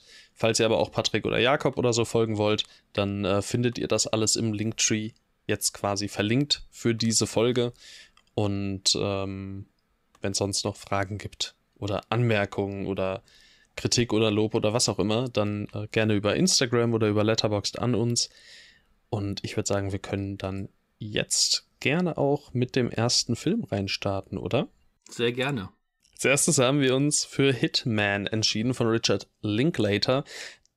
falls ihr aber auch Patrick oder Jakob oder so folgen wollt, dann äh, findet ihr das alles im Linktree jetzt quasi verlinkt für diese Folge. Und ähm, wenn es sonst noch Fragen gibt oder Anmerkungen oder Kritik oder Lob oder was auch immer, dann äh, gerne über Instagram oder über Letterboxd an uns. Und ich würde sagen, wir können dann jetzt gerne auch mit dem ersten Film reinstarten, oder? Sehr gerne. Als erstes haben wir uns für Hitman entschieden von Richard Linklater.